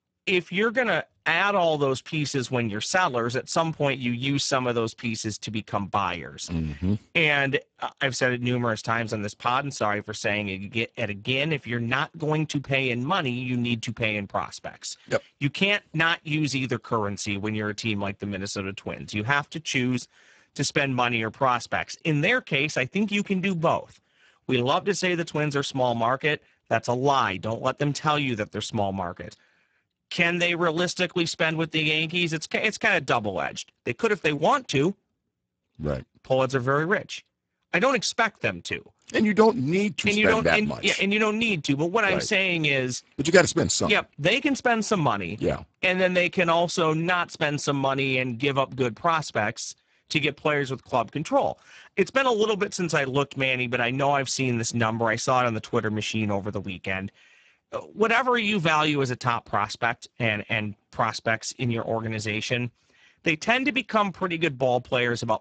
If you're going to Add all those pieces when you're sellers. At some point, you use some of those pieces to become buyers. Mm-hmm. And I've said it numerous times on this pod, and sorry for saying it again. If you're not going to pay in money, you need to pay in prospects. Yep. You can't not use either currency when you're a team like the Minnesota Twins. You have to choose to spend money or prospects. In their case, I think you can do both. We love to say the Twins are small market. That's a lie. Don't let them tell you that they're small market. Can they realistically spend with the Yankees? It's it's kind of double edged. They could if they want to, right? Polls are very rich. I don't expect them to. And you don't need to and spend you don't, that and, much. Yeah, and you don't need to. But what right. I'm saying is, but you got to spend some. Yep, yeah, they can spend some money. Yeah, and then they can also not spend some money and give up good prospects to get players with club control. It's been a little bit since I looked, Manny, but I know I've seen this number. I saw it on the Twitter machine over the weekend whatever you value as a top prospect and, and prospects in your organization they tend to become pretty good ball players